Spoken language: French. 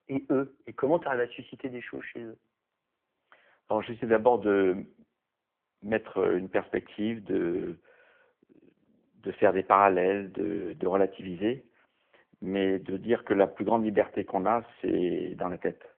et eux Et comment t'arrives à susciter des choses chez eux Alors j'essaie d'abord de mettre une perspective, de, de faire des parallèles, de, de relativiser, mais de dire que la plus grande liberté qu'on a, c'est dans la tête.